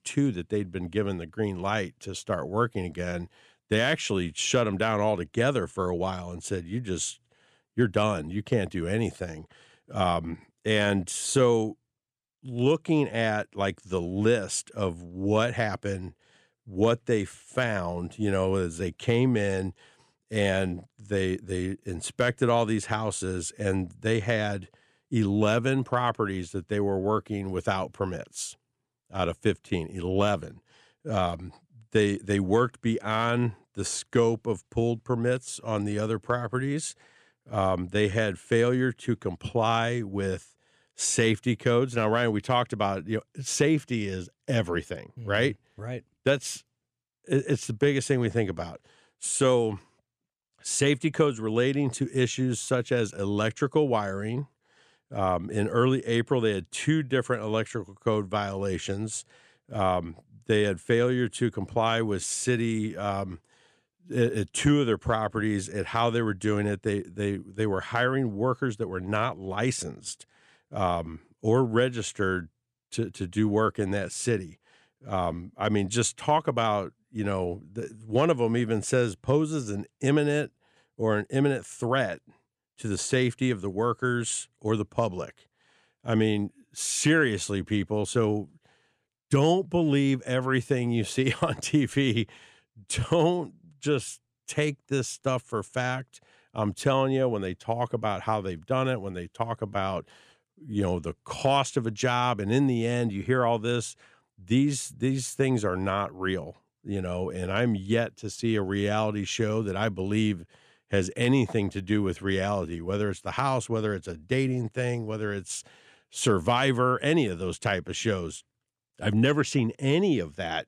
two that they'd been given the green light to start working again. They actually shut them down altogether for a while and said, You just, you're done. You can't do anything. Um, and so, looking at like the list of what happened, what they found, you know, as they came in. And they they inspected all these houses, and they had eleven properties that they were working without permits out of fifteen. Eleven, um, they they worked beyond the scope of pulled permits on the other properties. Um, they had failure to comply with safety codes. Now, Ryan, we talked about you know safety is everything, mm, right? Right. That's it's the biggest thing we think about. So. Safety codes relating to issues such as electrical wiring. Um, in early April, they had two different electrical code violations. Um, they had failure to comply with city. Um, it, it, two of their properties at how they were doing it. They they they were hiring workers that were not licensed um, or registered to to do work in that city. Um, I mean, just talk about you know the, one of them even says poses an imminent or an imminent threat to the safety of the workers or the public i mean seriously people so don't believe everything you see on tv don't just take this stuff for fact i'm telling you when they talk about how they've done it when they talk about you know the cost of a job and in the end you hear all this these these things are not real you know and i'm yet to see a reality show that i believe has anything to do with reality whether it's the house whether it's a dating thing whether it's survivor any of those type of shows i've never seen any of that